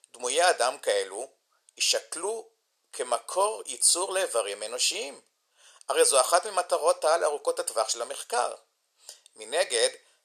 אדם כאלו יישקלו כמקור ייצור לאיברים אנושיים. הרי זו אחת ממטרות העל ארוכות הטווח של המחקר. מנגד,